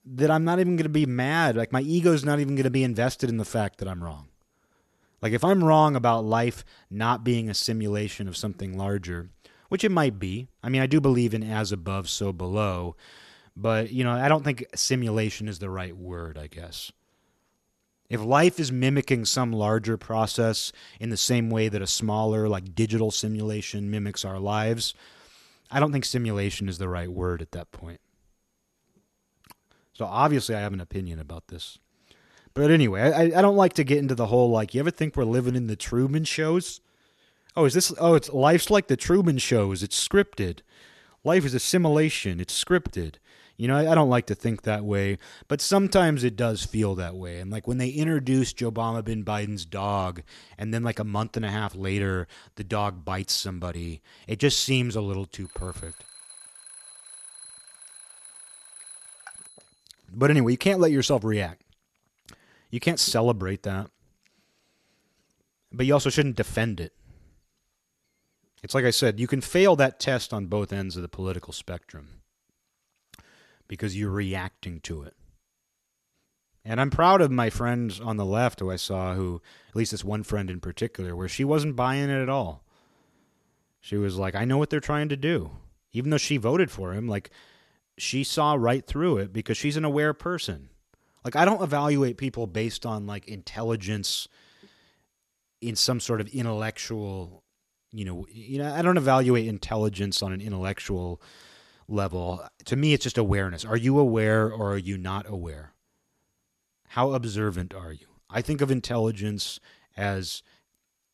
that i'm not even going to be mad like my ego's not even going to be invested in the fact that i'm wrong like if i'm wrong about life not being a simulation of something larger which it might be i mean i do believe in as above so below but you know i don't think simulation is the right word i guess if life is mimicking some larger process in the same way that a smaller, like digital simulation, mimics our lives, I don't think "simulation" is the right word at that point. So obviously, I have an opinion about this, but anyway, I, I don't like to get into the whole like. You ever think we're living in the Truman shows? Oh, is this? Oh, it's life's like the Truman shows. It's scripted. Life is a simulation. It's scripted. You know, I don't like to think that way, but sometimes it does feel that way. And like when they introduced Joe Obama bin Biden's dog, and then like a month and a half later, the dog bites somebody. It just seems a little too perfect. But anyway, you can't let yourself react. You can't celebrate that, but you also shouldn't defend it. It's like I said, you can fail that test on both ends of the political spectrum. Because you're reacting to it. And I'm proud of my friends on the left who I saw who at least this one friend in particular, where she wasn't buying it at all. She was like, I know what they're trying to do. Even though she voted for him, like she saw right through it because she's an aware person. Like I don't evaluate people based on like intelligence in some sort of intellectual, you know, you know, I don't evaluate intelligence on an intellectual Level to me, it's just awareness. Are you aware or are you not aware? How observant are you? I think of intelligence as